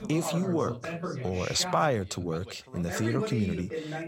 If you work or aspire to work in the theater community,